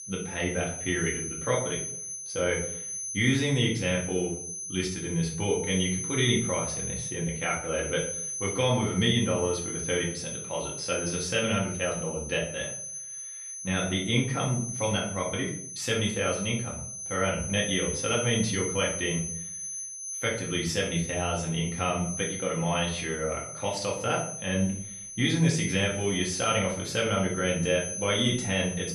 the payback period of the property. So using the example listed in this book, and you can put any price in this in the calculator, but we've gone with a million dollars with a 30 percent deposit. so there's a $700,000 debt there. Now the income from that property, 70,000 income per annum, net yield. so that means you're collecting Effectively 70,000 income, but you've got to minus your uh, cost off that. And using this example, you're starting off with 700 grand debt. By year 10, it's